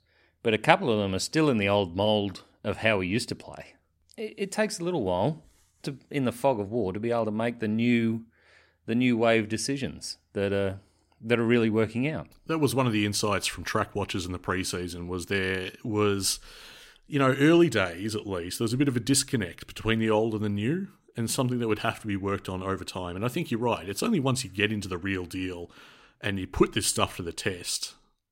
but a couple of them are still in the old mould of how he used to play. It, it takes a little while to, in the fog of war to be able to make the new, the new wave decisions that are... Uh, that are really working out. That was one of the insights from track watchers in the preseason. Was there was, you know, early days at least. There was a bit of a disconnect between the old and the new, and something that would have to be worked on over time. And I think you're right. It's only once you get into the real deal, and you put this stuff to the test,